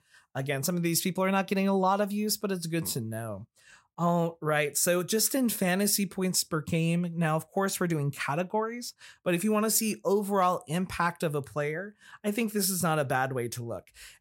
Again, some of these people are not getting a lot of use, but it's good to know. All right, so just in fantasy points per game. Now, of course, we're doing categories, but if you want to see overall impact of a player, I think this is not a bad way to look.